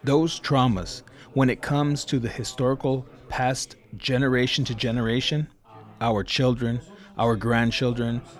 Those traumas, when it comes to the historical past generation to generation, our children, our grandchildren,